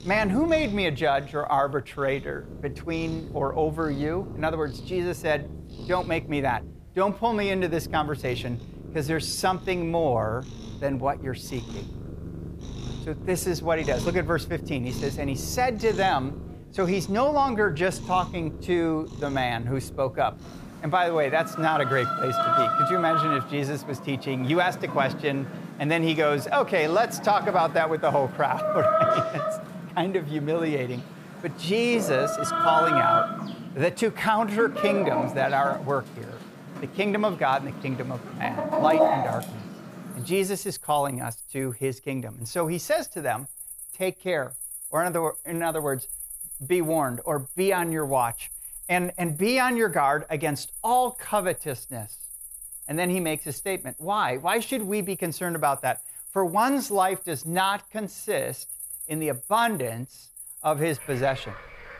Man, who made me a judge or arbitrator between or over you? In other words, Jesus said, Don't make me that. Don't pull me into this conversation because there's something more than what you're seeking. So this is what he does. Look at verse 15. He says, And he said to them, so he's no longer just talking to the man who spoke up. And by the way, that's not a great place to be. Could you imagine if Jesus was teaching, you asked a question, and then he goes, Okay, let's talk about that with the whole crowd. I mean, it's, kind of humiliating but jesus is calling out the two counter kingdoms that are at work here the kingdom of god and the kingdom of man light and darkness and jesus is calling us to his kingdom and so he says to them take care or in other, in other words be warned or be on your watch and and be on your guard against all covetousness and then he makes a statement why why should we be concerned about that for one's life does not consist in the abundance of his possession.